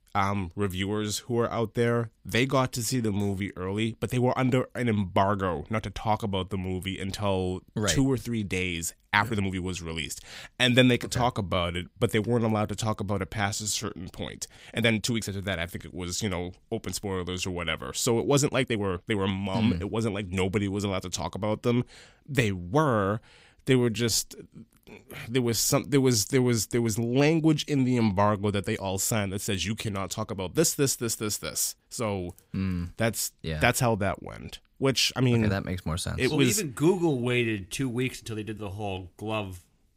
um reviewers who are out there, they got to see the movie early, but they were under an embargo not to talk about the movie until right. two or three days after yeah. the movie was released, and then they could okay. talk about it, but they weren't allowed to talk about it past a certain point. And then two weeks after that, I think it was you know open spoilers or whatever. So it wasn't like they were they were mum. Mm-hmm. It wasn't like nobody was allowed to talk about them. They were, they were just there was some there was there was there was language in the embargo that they all signed that says you cannot talk about this this this this this so mm, that's yeah. that's how that went which i mean okay that makes more sense it well, was even google waited 2 weeks until they did the whole glove